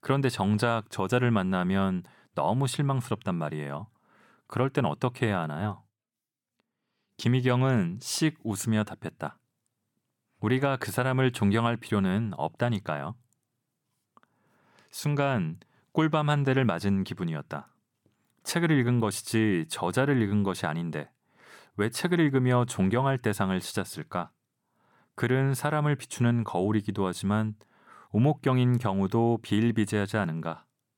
그런데 정작 저자를 만나면 너무 실망스럽단 말이에요. 그럴 땐 어떻게 해야 하나요? 김희경은 씩 웃으며 답했다. 우리가 그 사람을 존경할 필요는 없다니까요. 순간 꿀밤 한 대를 맞은 기분이었다. 책을 읽은 것이지 저자를 읽은 것이 아닌데. 왜 책을 읽으며 존경할 대상을 찾았을까? 글은 사람을 비추는 거울이기도 하지만, 오목경인 경우도 비일비재하지 않은가?